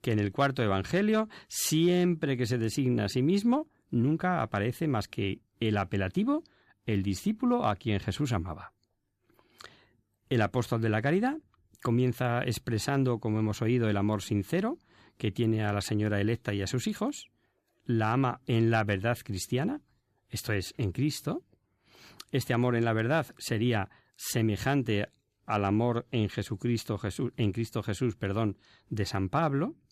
que en el cuarto evangelio, siempre que se designa a sí mismo, nunca aparece más que el apelativo, el discípulo a quien Jesús amaba. El apóstol de la caridad comienza expresando, como hemos oído, el amor sincero que tiene a la Señora Electa y a sus hijos. La ama en la verdad cristiana, esto es, en Cristo. Este amor en la verdad sería. Semejante al amor en Jesucristo, Jesús, en Cristo Jesús, perdón, de San Pablo,